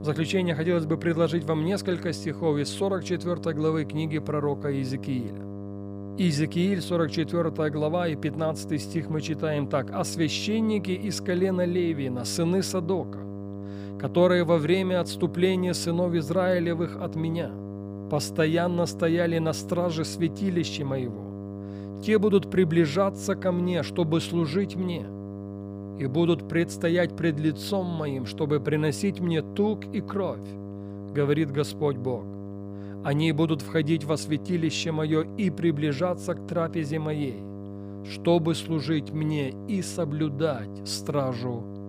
В заключение хотелось бы предложить вам несколько стихов из 44 главы книги пророка Иезекииля. Иезекииль, 44 глава и 15 стих мы читаем так. «А священники из колена Левина, сыны Садока, которые во время отступления сынов Израилевых от меня постоянно стояли на страже святилища моего, те будут приближаться ко мне, чтобы служить мне, и будут предстоять пред лицом моим, чтобы приносить мне туг и кровь, говорит Господь Бог. Они будут входить во святилище мое и приближаться к трапезе моей, чтобы служить мне и соблюдать стражу